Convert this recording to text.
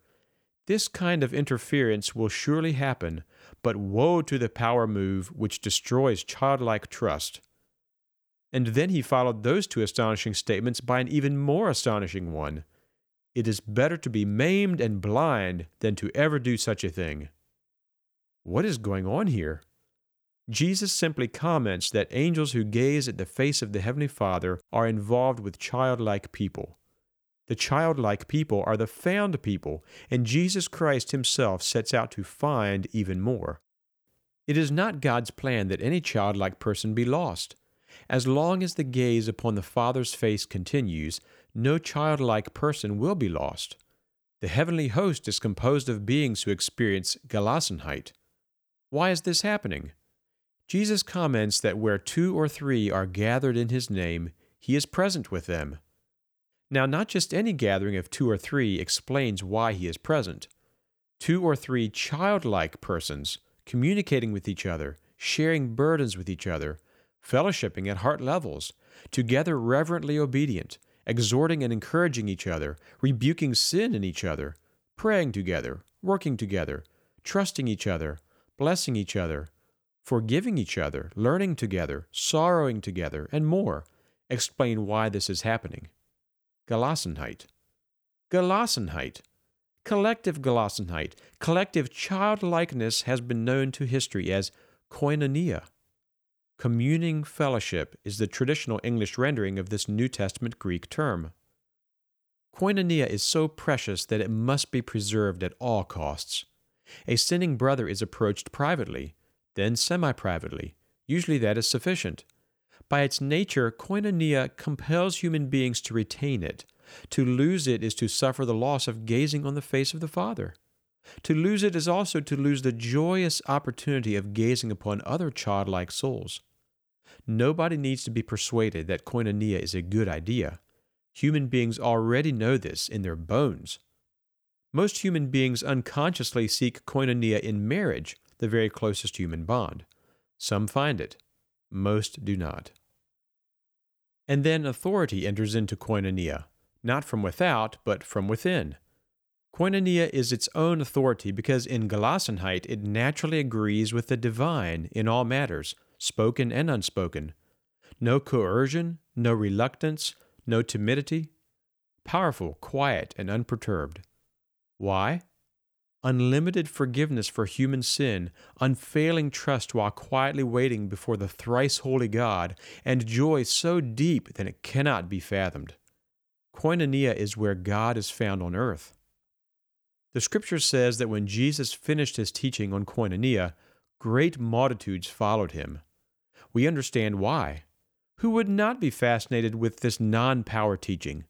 This kind of interference will surely happen, but woe to the power move which destroys childlike trust. And then he followed those two astonishing statements by an even more astonishing one. It is better to be maimed and blind than to ever do such a thing. What is going on here? Jesus simply comments that angels who gaze at the face of the Heavenly Father are involved with childlike people. The childlike people are the found people, and Jesus Christ Himself sets out to find even more. It is not God's plan that any childlike person be lost. As long as the gaze upon the Father's face continues, no childlike person will be lost. The heavenly host is composed of beings who experience Gelassenheit. Why is this happening? Jesus comments that where two or three are gathered in His name, He is present with them. Now, not just any gathering of two or three explains why he is present. Two or three childlike persons communicating with each other, sharing burdens with each other, fellowshipping at heart levels, together reverently obedient, exhorting and encouraging each other, rebuking sin in each other, praying together, working together, trusting each other, blessing each other, forgiving each other, learning together, sorrowing together, and more explain why this is happening. Galasenheit, Galasenheit, collective Galasenheit, collective childlikeness has been known to history as koinonia, communing fellowship is the traditional English rendering of this New Testament Greek term. Koinonia is so precious that it must be preserved at all costs. A sinning brother is approached privately, then semi privately. Usually, that is sufficient. By its nature, koinonia compels human beings to retain it. To lose it is to suffer the loss of gazing on the face of the father. To lose it is also to lose the joyous opportunity of gazing upon other childlike souls. Nobody needs to be persuaded that koinonia is a good idea. Human beings already know this in their bones. Most human beings unconsciously seek koinonia in marriage, the very closest human bond. Some find it. Most do not. And then authority enters into koinonia, not from without, but from within. Koinonia is its own authority because in Gelassenheit it naturally agrees with the divine in all matters, spoken and unspoken. No coercion, no reluctance, no timidity. Powerful, quiet, and unperturbed. Why? Unlimited forgiveness for human sin, unfailing trust while quietly waiting before the thrice holy God, and joy so deep that it cannot be fathomed. Koinonia is where God is found on earth. The scripture says that when Jesus finished his teaching on Koinonia, great multitudes followed him. We understand why. Who would not be fascinated with this non power teaching?